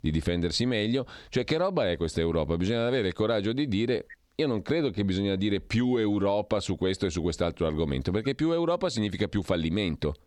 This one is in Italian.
di difendersi meglio, cioè che roba è questa Europa? Bisogna avere il coraggio di dire io non credo che bisogna dire più Europa su questo e su quest'altro argomento, perché più Europa significa più fallimento